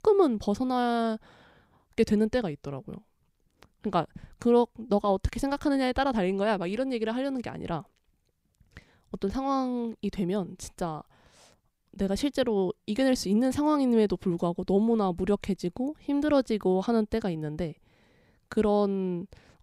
벗어나게 되는 때가 있더라고요. 그러니까 그 너가 어떻게 생각하느냐에 따라 달린 거야. 막 이런 얘기를 하려는 게 아니라 어떤 상황이 되면 진짜 내가 실제로 이겨낼 수 있는 상황임에도 불구하고 너무나 무력해지고 힘들어지고 하는 때가 있는데 그런